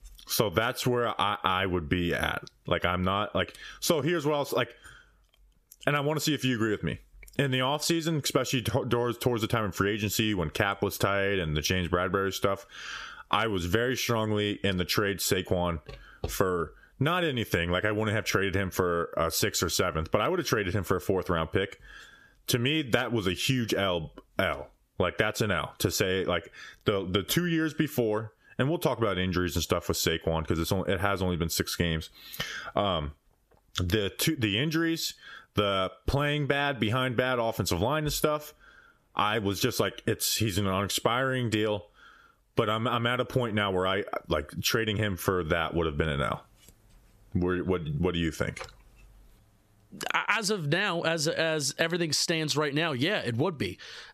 So that's where I, I would be at. Like I'm not like. So here's what else like, and I want to see if you agree with me in the off season, especially doors towards, towards the time of free agency when cap was tight and the James Bradbury stuff. I was very strongly in the trade Saquon for. Not anything. Like, I wouldn't have traded him for a sixth or seventh, but I would have traded him for a fourth round pick. To me, that was a huge L. L. Like, that's an L to say, like, the, the two years before, and we'll talk about injuries and stuff with Saquon, cause it's only, it has only been six games. Um, the two, the injuries, the playing bad, behind bad offensive line and stuff. I was just like, it's, he's an unexpiring deal, but I'm, I'm at a point now where I, like, trading him for that would have been an L. What what do you think? As of now, as as everything stands right now, yeah, it would be,